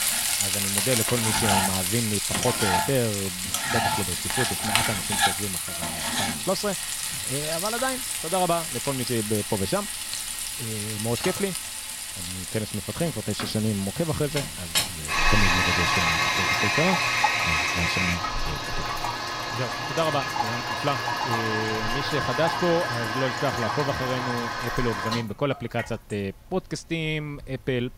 אז אני מודה לכל מי שמאזין לי פחות או יותר בטח לא ברציפות יש מעט אנשים שעוקבים אחריי מ2013 אבל עדיין תודה רבה לכל מי שפה ושם מאוד כיף לי אני כנס מפתחים כבר תשע שנים עוקב אחרי זה אז זה תמיד מרגש שאני עושה את זה כל שנה אז והשנה אותו דבר. זהו, תודה רבה, היה נפלא. Uh, מי שחדש פה, אז לא לשכח לעקוב אחרינו, אפל אוגזמין בכל אפליקציית פודקאסטים, אפל,